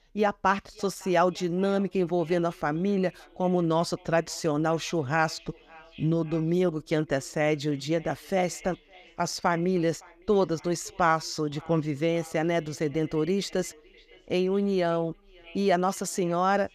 e a parte social dinâmica envolvendo a família, como o nosso tradicional churrasco no domingo que antecede o dia da festa. As famílias todas no espaço de convivência né? dos redentoristas, em união. E a Nossa Senhora